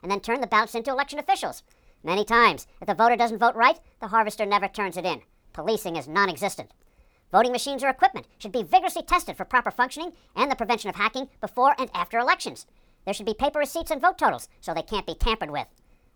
and then turn the ballots into election officials. Many times, if the voter doesn't vote right, the harvester never turns it in. Policing is non existent. Voting machines or equipment should be vigorously tested for proper functioning and the prevention of hacking before and after elections. There should be paper receipts and vote totals so they can't be tampered with.